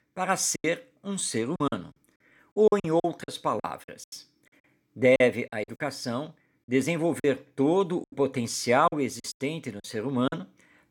para ser um ser humano. Ou, em outras palavras, deve a educação desenvolver todo o potencial existente no ser humano